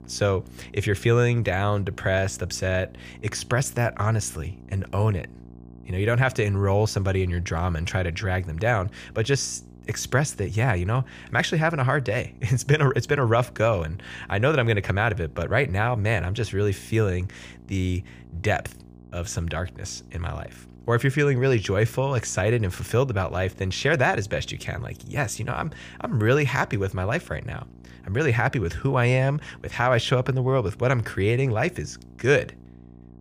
So, if you're feeling down, depressed, upset, express that honestly and own it. You know, you don't have to enroll somebody in your drama and try to drag them down, but just express that, yeah, you know, I'm actually having a hard day. It's been a it's been a rough go and I know that I'm gonna come out of it. But right now, man, I'm just really feeling the depth of some darkness in my life. Or if you're feeling really joyful, excited, and fulfilled about life, then share that as best you can. Like, yes, you know, I'm I'm really happy with my life right now. I'm really happy with who I am, with how I show up in the world, with what I'm creating. Life is good.